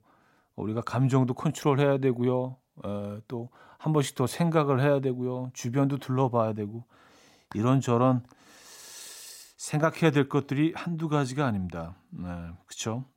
우리가 감정도 컨트롤 해야 되고요. 또한 번씩 더 생각을 해야 되고요. 주변도 둘러봐야 되고 이런저런 생각해야 될 것들이 한두 가지가 아닙니다. 네, 그쵸?